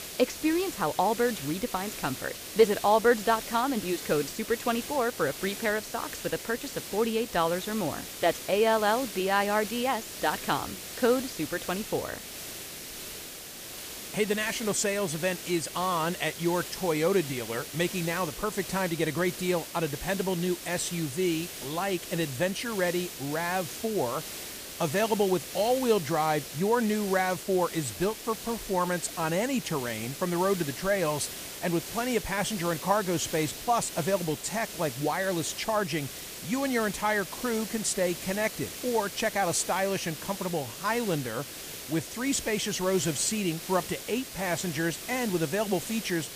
Experience how Allbirds redefines comfort. Visit allbirds.com and use code SUPER24 for a free pair of socks with a purchase of $48 or more. That's A L L B I R D S.com. Code SUPER24. Hey, the national sales event is on at your Toyota dealer, making now the perfect time to get a great deal on a dependable new SUV like an adventure ready RAV4. Available with all wheel drive, your new RAV4 is built for performance on any terrain from the road to the trails. And with plenty of passenger and cargo space, plus available tech like wireless charging, you and your entire crew can stay connected. Or check out a stylish and comfortable Highlander with three spacious rows of seating for up to eight passengers and with available features